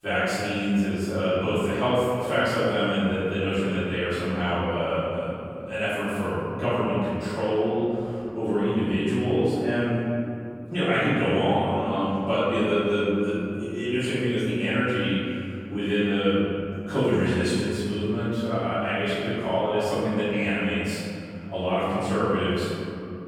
vaccines, as uh, both the health effects of them and the, the notion that they are somehow uh, uh, an effort for government control over individuals. And you know I could go on, um, but you know, the the the interesting thing is the energy within the COVID resistance movement. Uh, I guess you could call it is something that animates a lot of conservatives